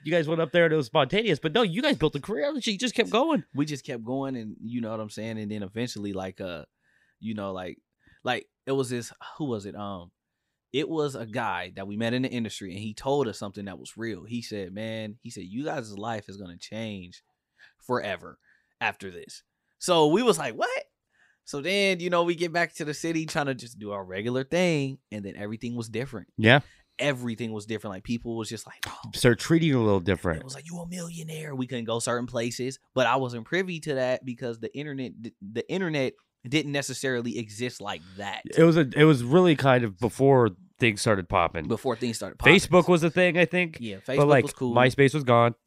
you guys went up there and it was spontaneous but no you guys built a career and she just kept going we just kept going and you know what i'm saying and then eventually like uh you know like like it was this who was it um it was a guy that we met in the industry and he told us something that was real. He said, "Man, he said you guys' life is going to change forever after this." So, we was like, "What?" So then, you know, we get back to the city trying to just do our regular thing, and then everything was different. Yeah. Everything was different. Like people was just like, oh. start so treating you a little different." And it was like, "You a millionaire. We couldn't go certain places." But I wasn't privy to that because the internet the internet didn't necessarily exist like that. It was a, It was really kind of before things started popping. Before things started popping. Facebook was a thing, I think. Yeah, Facebook but like, was cool. MySpace was gone.